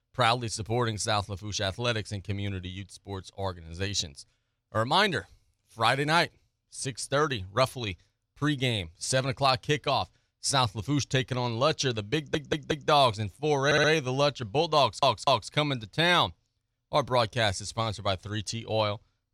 proudly supporting south lafouche athletics and community youth sports organizations a reminder friday night 6.30 roughly pregame 7 o'clock kickoff south lafouche taking on lutcher the big dogs and 4A, the lutcher bulldogs coming to town our broadcast is sponsored by 3T Oil,